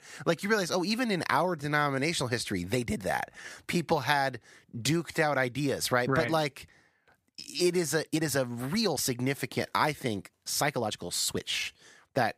like you realize oh even in our denominational history they did that people had duked out ideas right, right. but like it is a it is a real significant I think psychological switch that